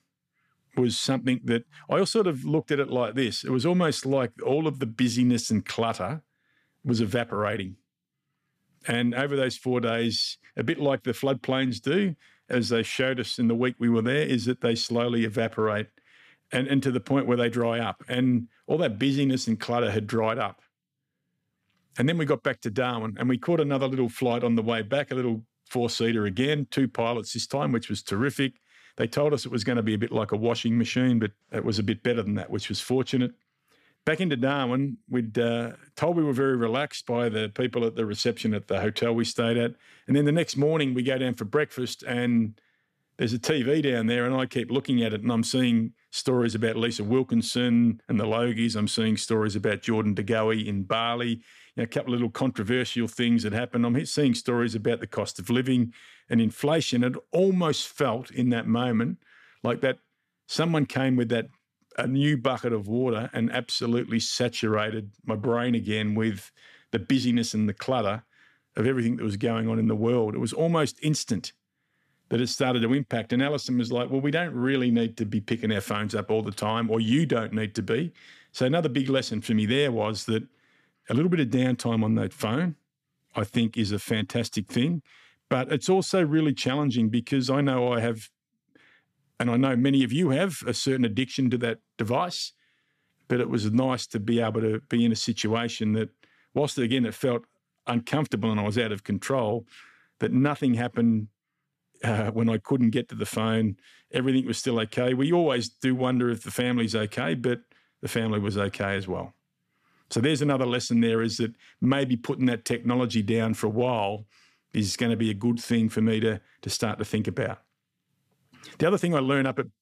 was something that i sort of looked at it like this it was almost like all of the busyness and clutter was evaporating and over those four days a bit like the floodplains do as they showed us in the week we were there, is that they slowly evaporate and, and to the point where they dry up. And all that busyness and clutter had dried up. And then we got back to Darwin and we caught another little flight on the way back, a little four seater again, two pilots this time, which was terrific. They told us it was going to be a bit like a washing machine, but it was a bit better than that, which was fortunate. Back into Darwin, we'd uh, told we were very relaxed by the people at the reception at the hotel we stayed at. And then the next morning, we go down for breakfast and there's a TV down there, and I keep looking at it and I'm seeing stories about Lisa Wilkinson and the Logies. I'm seeing stories about Jordan DeGowy in Bali, you know, a couple of little controversial things that happened. I'm seeing stories about the cost of living and inflation. It almost felt in that moment like that someone came with that. A new bucket of water and absolutely saturated my brain again with the busyness and the clutter of everything that was going on in the world. It was almost instant that it started to impact. And Alison was like, Well, we don't really need to be picking our phones up all the time, or you don't need to be. So, another big lesson for me there was that a little bit of downtime on that phone, I think, is a fantastic thing. But it's also really challenging because I know I have. And I know many of you have a certain addiction to that device, but it was nice to be able to be in a situation that, whilst again it felt uncomfortable and I was out of control, that nothing happened uh, when I couldn't get to the phone. Everything was still okay. We always do wonder if the family's okay, but the family was okay as well. So there's another lesson there is that maybe putting that technology down for a while is going to be a good thing for me to, to start to think about. The other thing I learned up at